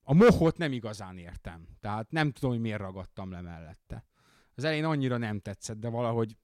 a mohót nem igazán értem. Tehát nem tudom, hogy miért ragadtam le mellette. Az elején annyira nem tetszett, de valahogy